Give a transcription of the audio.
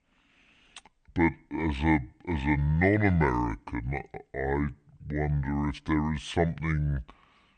But as a as a non-American, I wonder if there is something,